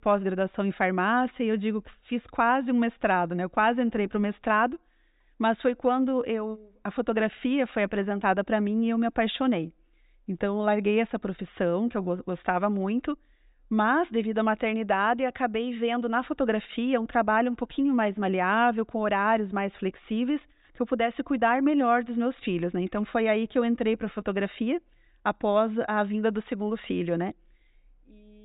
pós-graduação em farmácia e eu digo que fiz quase um mestrado, né? Eu quase entrei para o mestrado, mas foi quando eu a fotografia foi apresentada para mim e eu me apaixonei. Então, eu larguei essa profissão, que eu gostava muito, mas, devido à maternidade, acabei vendo na fotografia um trabalho um pouquinho mais maleável, com horários mais flexíveis, que eu pudesse cuidar melhor dos meus filhos, né? Então foi aí que eu entrei para a fotografia após a vinda do segundo filho, né?